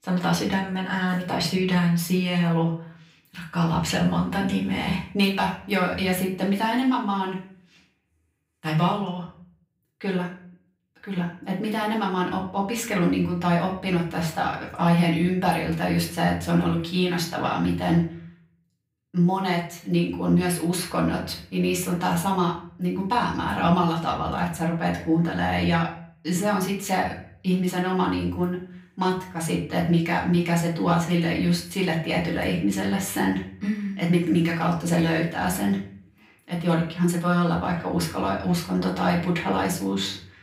sanotaan sydämen ääni tai sydän, sielu, rakkaan lapsella monta nimeä. Niinpä, joo. Ja sitten mitä enemmän maan tai valo kyllä, kyllä. Että mitä enemmän mä oon opiskellut niin kuin, tai oppinut tästä aiheen ympäriltä, just se, että se on ollut kiinnostavaa, miten monet niin kuin myös uskonnot, niin niissä on tämä sama niin kuin päämäärä omalla tavallaan, että sä rupeat kuuntelemaan. Ja se on sitten se ihmisen oma niin kuin, matka sitten, että mikä, mikä se tuo sille, just sille tietylle ihmiselle sen, mm-hmm. että minkä kautta se löytää sen. Että joillekinhan se voi olla vaikka uskolo, uskonto tai buddhalaisuus.